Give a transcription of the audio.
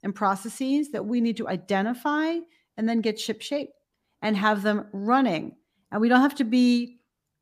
and processes that we need to identify and then get ship and have them running and we don't have to be